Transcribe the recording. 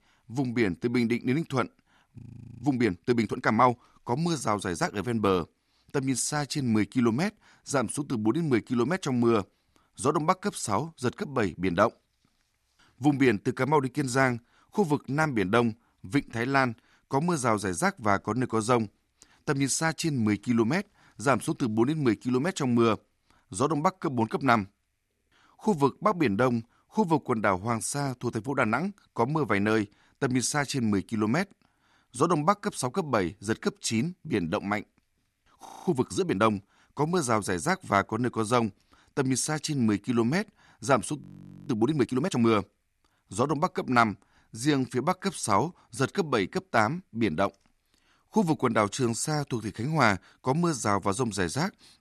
vùng biển từ Bình Định đến Ninh Thuận, vùng biển từ Bình Thuận Cà Mau có mưa rào rải rác ở ven bờ, tầm nhìn xa trên 10 km, giảm xuống từ 4 đến 10 km trong mưa. Gió đông bắc cấp 6, giật cấp 7, biển động. Vùng biển từ Cà Mau đến Kiên Giang Khu vực Nam biển Đông, vịnh Thái Lan có mưa rào rải rác và có nơi có rông tầm nhìn xa trên 10 km, giảm số từ 4 đến 10 km trong mưa. Gió đông bắc cấp 4 cấp 5. Khu vực Bắc biển Đông, khu vực quần đảo Hoàng Sa, thuộc thành phố Đà Nẵng có mưa vài nơi, tầm nhìn xa trên 10 km. Gió đông bắc cấp 6 cấp 7 giật cấp 9, biển động mạnh. Khu vực giữa biển Đông có mưa rào rải rác và có nơi có rông tầm nhìn xa trên 10 km, giảm số từ 4 đến 10 km trong mưa. Gió đông bắc cấp 5 riêng phía bắc cấp 6, giật cấp 7, cấp 8, biển động. Khu vực quần đảo Trường Sa thuộc tỉnh Khánh Hòa có mưa rào và rông rải rác,